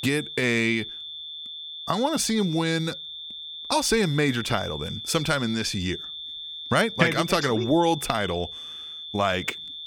Get a. I want to see him win. I'll say a major title then, sometime in this year, right? Like Maybe I'm talking true. a world title, like